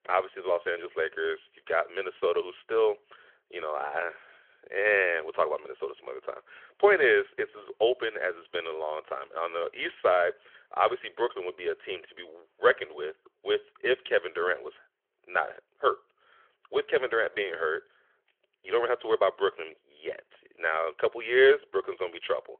obviously the Los Angeles Lakers. You've got Minnesota, who's still, you know, I and we'll talk about Minnesota some other time. Point is, it's as open as it's been in a long time. And on the East side, obviously Brooklyn would be a team to be reckoned with. With if Kevin Durant was not hurt, with Kevin Durant being hurt, you don't really have to worry about Brooklyn yet. Now a couple years, Brooklyn's gonna be trouble.